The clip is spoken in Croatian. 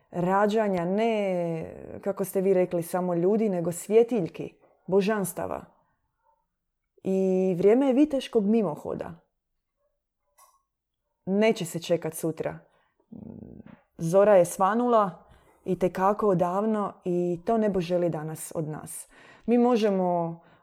rađanja ne, kako ste vi rekli, samo ljudi, nego svjetiljki. Božanstava. I vrijeme je viteškog mimohoda. Neće se čekat sutra. Zora je svanula i tekako odavno i to nebo želi danas od nas. Mi možemo